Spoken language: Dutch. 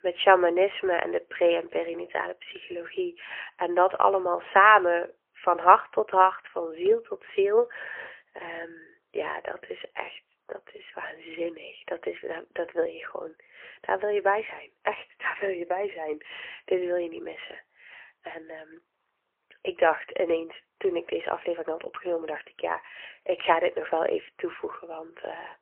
Met shamanisme en de pre- en perinitale psychologie. en dat allemaal samen. van hart tot hart, van ziel tot ziel. Um, ja, dat is echt. dat is waanzinnig. Dat, is, dat, dat wil je gewoon. daar wil je bij zijn. Echt, daar wil je bij zijn. Dit wil je niet missen. En. Um, ik dacht ineens. toen ik deze aflevering had opgenomen. dacht ik, ja. ik ga dit nog wel even toevoegen. want.